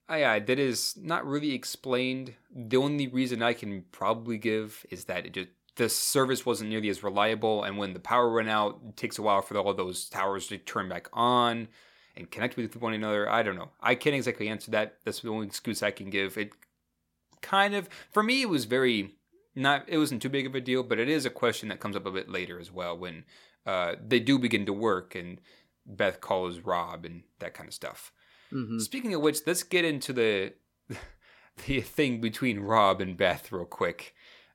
Oh, yeah, that is not really explained. The only reason I can probably give is that it just, the service wasn't nearly as reliable. And when the power went out, it takes a while for all those towers to turn back on and connect with one another. I don't know. I can't exactly answer that. That's the only excuse I can give. It kind of, for me, it was very, not, it wasn't too big of a deal, but it is a question that comes up a bit later as well when uh, they do begin to work and Beth calls Rob and that kind of stuff. Mm-hmm. Speaking of which, let's get into the the thing between Rob and Beth real quick.